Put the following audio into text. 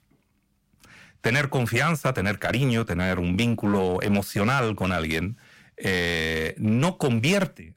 Tener confianza, tener cariño, tener un vínculo emocional con alguien, eh, no convierte